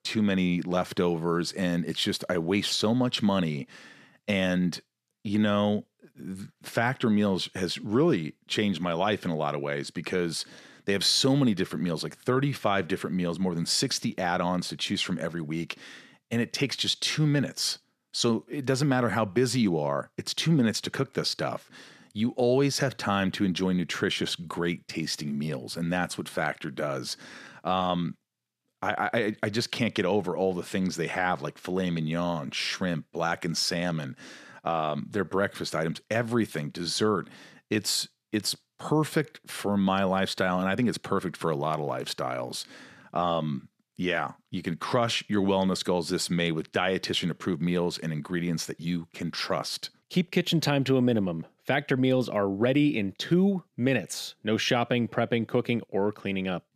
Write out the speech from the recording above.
too many leftovers. And it's just, I waste so much money. And, you know, Factor Meals has really changed my life in a lot of ways because. They have so many different meals, like 35 different meals, more than 60 add-ons to choose from every week. And it takes just two minutes. So it doesn't matter how busy you are, it's two minutes to cook this stuff. You always have time to enjoy nutritious, great tasting meals. And that's what Factor does. Um, I, I I just can't get over all the things they have, like filet mignon, shrimp, blackened salmon, um, their breakfast items, everything, dessert. It's it's Perfect for my lifestyle, and I think it's perfect for a lot of lifestyles. Um, yeah, you can crush your wellness goals this May with dietitian approved meals and ingredients that you can trust. Keep kitchen time to a minimum. Factor meals are ready in two minutes. No shopping, prepping, cooking, or cleaning up.